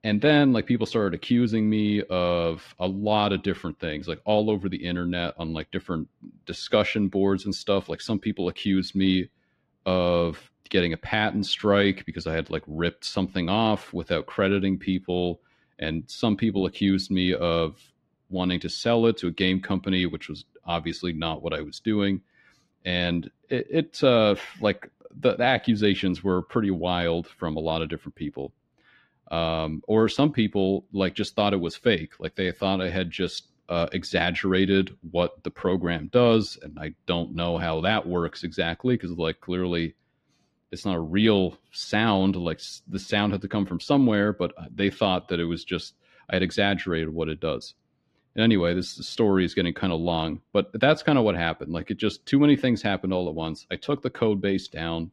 And then like people started accusing me of a lot of different things, like all over the internet on like different discussion boards and stuff. Like some people accused me. Of getting a patent strike because I had like ripped something off without crediting people, and some people accused me of wanting to sell it to a game company, which was obviously not what I was doing. And it's it, uh like the, the accusations were pretty wild from a lot of different people, um, or some people like just thought it was fake, like they thought I had just. Uh, exaggerated what the program does and I don't know how that works exactly because like clearly it's not a real sound like s- the sound had to come from somewhere but they thought that it was just I had exaggerated what it does and anyway this story is getting kind of long but that's kind of what happened like it just too many things happened all at once I took the code base down